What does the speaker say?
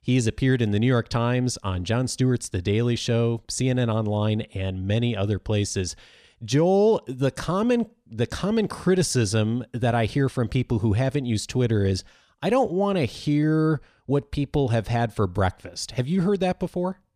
He has appeared in the New York Times, on Jon Stewart's The Daily Show, CNN Online, and many other places. Joel, the common, the common criticism that I hear from people who haven't used Twitter is, "I don't want to hear what people have had for breakfast." Have you heard that before?